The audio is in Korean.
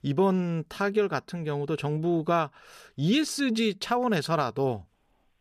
이번 타결 같은 경우도 정부가 ESG 차원에서라도